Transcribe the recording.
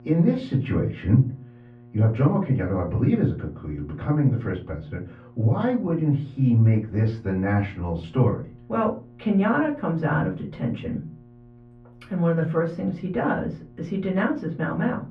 in this situation, you have jomo kenyatta, who i believe is a kakuyu, becoming the first president. why wouldn't he make this the national story? well, kenyatta comes out of detention, and one of the first things he does is he denounces mao mao